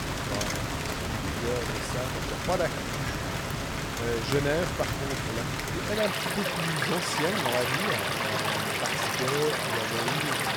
on va pas euh, discuter des heures de ça quand il n'y a pas d'actu. Euh, Genève, par contre, l'actu, elle est un petit peu plus ancienne, on va dire, euh, parce qu'il y avait eu